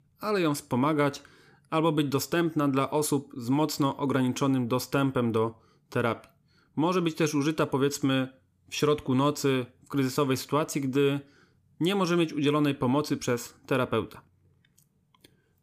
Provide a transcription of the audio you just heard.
ale ją wspomagać albo być dostępna dla osób z mocno ograniczonym dostępem do terapii. Może być też użyta powiedzmy. W środku nocy, w kryzysowej sytuacji, gdy nie może mieć udzielonej pomocy przez terapeuta.